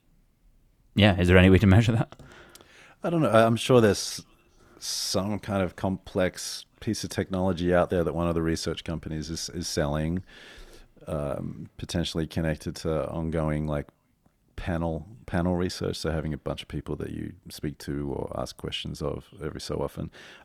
yeah, is there any way to measure that? I don't know. I'm sure there's some kind of complex piece of technology out there that one of the research companies is, is selling, um, potentially connected to ongoing like panel panel research. So having a bunch of people that you speak to or ask questions of every so often.